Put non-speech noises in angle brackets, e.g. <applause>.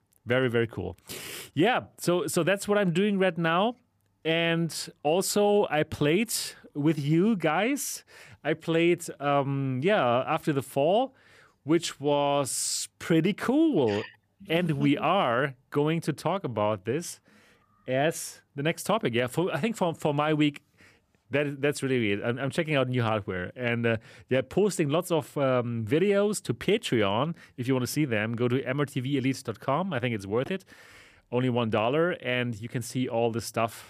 Very, very cool. Yeah, so so that's what I'm doing right now. And also I played with you guys. I played um yeah, after the fall, which was pretty cool. <laughs> and we are <laughs> going to talk about this as the next topic. Yeah, for I think for, for my week. That, that's really it. I'm checking out new hardware and uh, they're posting lots of um, videos to Patreon. If you want to see them, go to mrtvelites.com. I think it's worth it. Only one dollar. And you can see all the stuff